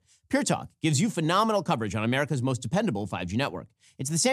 Peer Talk gives you phenomenal coverage on America's most dependable 5G network. It's the